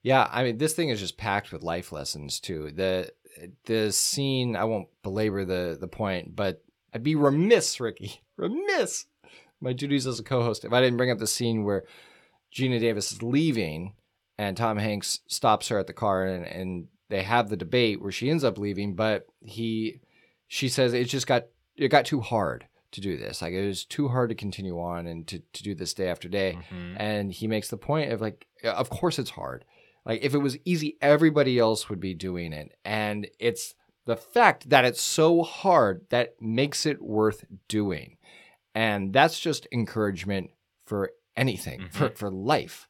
yeah i mean this thing is just packed with life lessons too the the scene I won't belabor the, the point, but I'd be remiss, Ricky. Remiss my duties as a co-host. If I didn't bring up the scene where Gina Davis is leaving and Tom Hanks stops her at the car and, and they have the debate where she ends up leaving, but he she says it just got it got too hard to do this. Like it was too hard to continue on and to, to do this day after day. Mm-hmm. And he makes the point of like of course it's hard. Like if it was easy, everybody else would be doing it. And it's the fact that it's so hard that makes it worth doing. And that's just encouragement for anything, mm-hmm. for, for life,